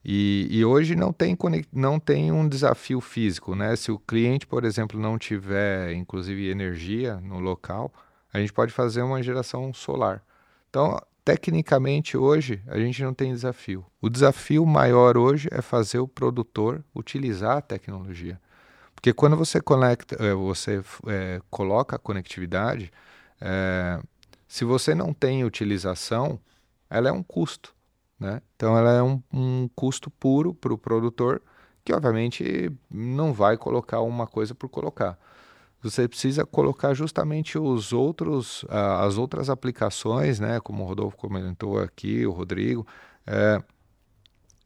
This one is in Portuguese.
e, e hoje não tem, conex, não tem um desafio físico né Se o cliente por exemplo, não tiver inclusive energia no local, a gente pode fazer uma geração solar. Então Tecnicamente hoje a gente não tem desafio. O desafio maior hoje é fazer o produtor utilizar a tecnologia porque quando você conecta você é, coloca a conectividade, é, se você não tem utilização, ela é um custo, né? então ela é um, um custo puro para o produtor que obviamente não vai colocar uma coisa por colocar. Você precisa colocar justamente os outros, as outras aplicações, né? como o Rodolfo comentou aqui, o Rodrigo, é,